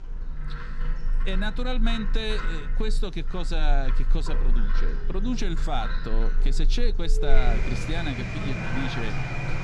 E naturalmente eh, questo che cosa, che cosa produce? Produce il fatto che se c'è questa cristiana che piglia e ti dice